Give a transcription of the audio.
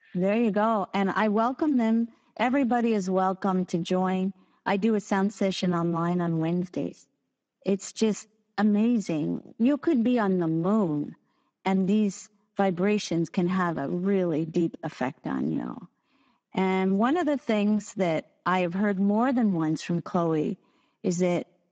There you go. And I welcome them. Everybody is welcome to join. I do a sound session online on Wednesdays. It's just amazing. You could be on the moon, and these vibrations can have a really deep effect on you. And one of the things that I have heard more than once from Chloe is that.